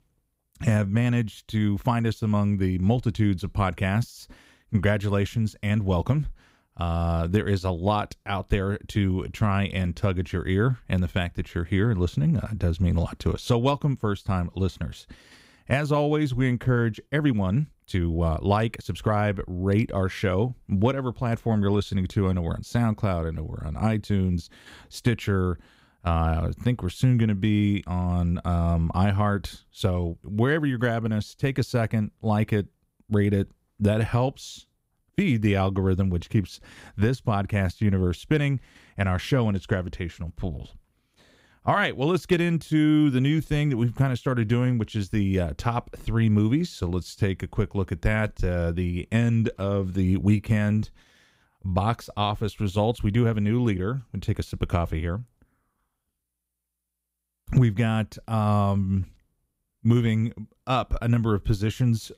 have managed to find us among the multitudes of podcasts congratulations and welcome. Uh, there is a lot out there to try and tug at your ear and the fact that you're here and listening uh, does mean a lot to us. so welcome first time listeners. as always, we encourage everyone to uh, like, subscribe, rate our show, whatever platform you're listening to. i know we're on soundcloud, i know we're on itunes, stitcher. Uh, i think we're soon going to be on um, iheart. so wherever you're grabbing us, take a second, like it, rate it. That helps feed the algorithm, which keeps this podcast universe spinning and our show in its gravitational pools. All right, well, let's get into the new thing that we've kind of started doing, which is the uh, top three movies. So let's take a quick look at that. Uh, the end of the weekend box office results. We do have a new leader. And we'll take a sip of coffee here. We've got. Um, Moving up a number of positions